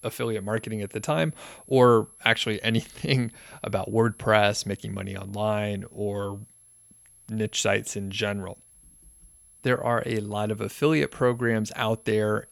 affiliate marketing at the time, or actually anything about WordPress, making money online, or niche sites in general there are a lot of affiliate programs out there